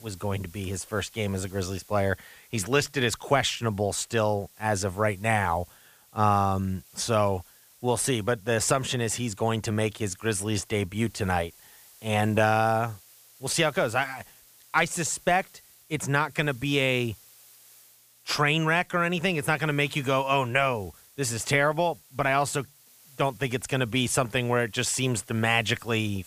was going to be his first game as a Grizzlies player. He's listed as questionable still as of right now, um, so we'll see. But the assumption is he's going to make his Grizzlies debut tonight, and uh, we'll see how it goes. I—I I, I suspect. It's not going to be a train wreck or anything. It's not going to make you go, oh no, this is terrible. But I also don't think it's going to be something where it just seems to magically